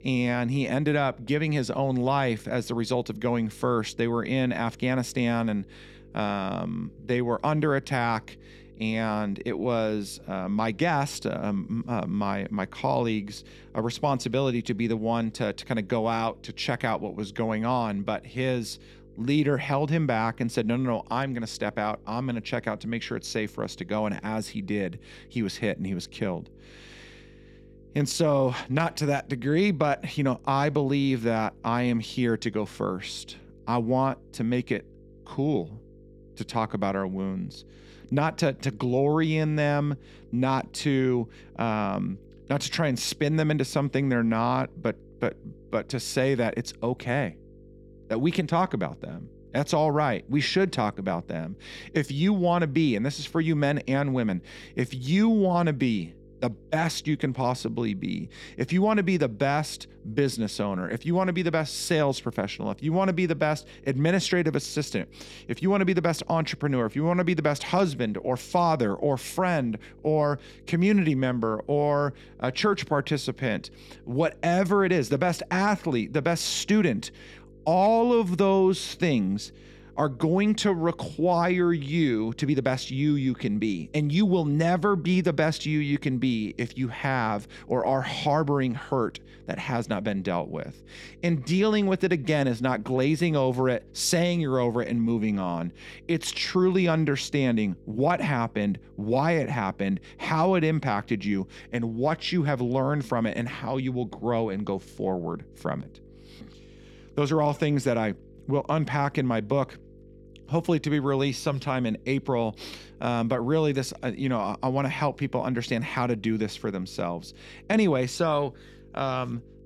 and he ended up giving his own life as a result of going first they were in afghanistan and um, they were under attack, and it was uh, my guest, um, uh, my, my colleagues, a responsibility to be the one to, to kind of go out to check out what was going on. But his leader held him back and said, no, no, no, I'm going to step out. I'm going to check out to make sure it's safe for us to go. And as he did, he was hit and he was killed. And so not to that degree, but you know, I believe that I am here to go first. I want to make it cool. To talk about our wounds, not to, to glory in them, not to um, not to try and spin them into something they're not, but but but to say that it's okay, that we can talk about them. That's all right. We should talk about them. If you want to be, and this is for you men and women, if you wanna be. The best you can possibly be. If you want to be the best business owner, if you want to be the best sales professional, if you want to be the best administrative assistant, if you want to be the best entrepreneur, if you want to be the best husband or father or friend or community member or a church participant, whatever it is, the best athlete, the best student, all of those things. Are going to require you to be the best you you can be. And you will never be the best you you can be if you have or are harboring hurt that has not been dealt with. And dealing with it again is not glazing over it, saying you're over it, and moving on. It's truly understanding what happened, why it happened, how it impacted you, and what you have learned from it, and how you will grow and go forward from it. Those are all things that I. Will unpack in my book, hopefully to be released sometime in April. Um, but really, this, uh, you know, I, I want to help people understand how to do this for themselves. Anyway, so, um,